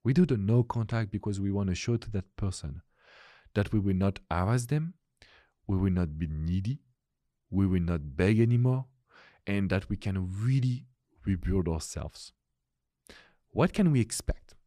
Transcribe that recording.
we do the no contact because we want to show to that person that we will not harass them, we will not be needy, we will not beg anymore, and that we can really rebuild ourselves. What can we expect?